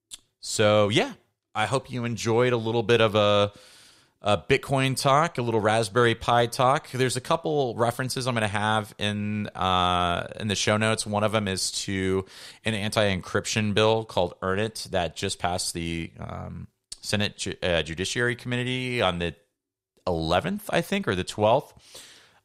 so yeah, I hope you enjoyed a little bit of a, a Bitcoin talk, a little Raspberry Pi talk. There's a couple references I'm going to have in uh, in the show notes. One of them is to an anti encryption bill called Earn It that just passed the um, Senate uh, Judiciary Committee on the 11th, I think, or the 12th.